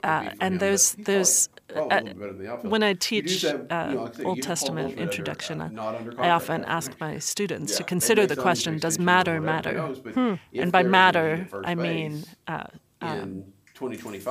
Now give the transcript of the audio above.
uh, and those those uh, when i teach uh, old testament introduction uh, i often ask my students to consider the question does matter matter hmm. and by matter i mean uh, um,